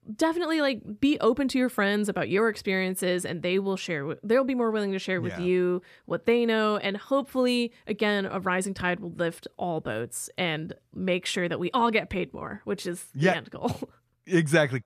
definitely like be open to your friends about your experiences and they will share they'll be more willing to share with yeah. you what they know and hopefully again a rising tide will lift all boats and make sure that we all get paid more which is yeah. the end goal Exactly,